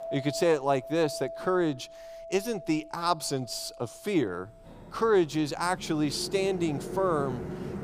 You could say it like this that courage. Isn't the absence of fear courage? Is actually standing firm